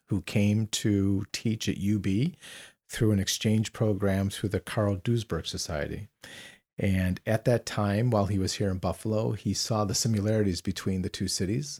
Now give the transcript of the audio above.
who came to teach at UB through an exchange program through the Carl Duisburg Society. And at that time, while he was here in Buffalo, he saw the similarities between the two cities.